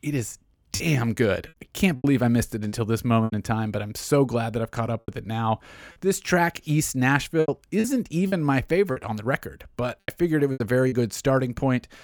It is damn good. I can't believe I missed it until this moment in time, but I'm so glad that I've caught up with it now. This track, East Nashville, isn't even my favorite on the record, but I figured it was a very good starting point.